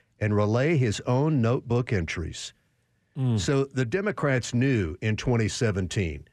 and relay his own notebook entries. Mm. So the Democrats knew in 2017